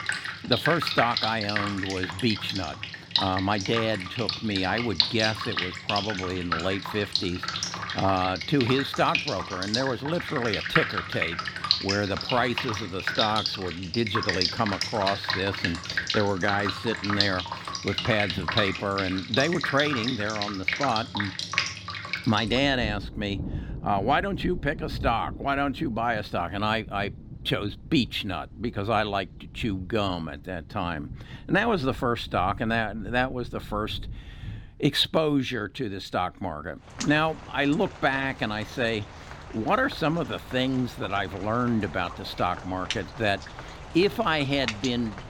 the first stock i owned was beechnut uh, my dad took me i would guess it was probably in the late fifties uh, to his stockbroker and there was literally a ticker tape where the prices of the stocks would digitally come across this and there were guys sitting there with pads of paper and they were trading there on the spot and my dad asked me uh, why don't you pick a stock why don't you buy a stock and i, I chose beech nut because i liked to chew gum at that time and that was the first stock and that that was the first exposure to the stock market now i look back and i say what are some of the things that i've learned about the stock market that if i had been